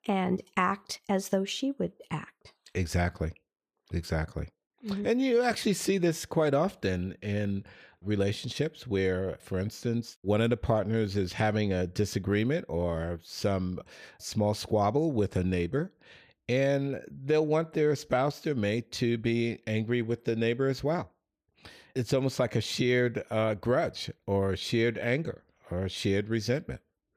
and act as though she would act. Exactly. Exactly. Mm-hmm. And you actually see this quite often in relationships where, for instance, one of the partners is having a disagreement or some small squabble with a neighbor and they'll want their spouse their mate to be angry with the neighbor as well it's almost like a shared uh, grudge or shared anger or shared resentment